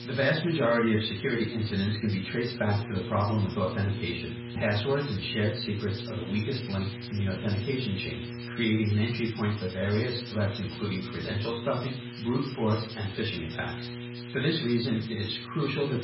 The vast majority of security incidents can be traced back to the problem with authentication. Passwords and shared secrets are the weakest link in the authentication chain, creating an entry point for various threats, including credential stuffing, brute force, and phishing attacks. For this reason, it is crucial that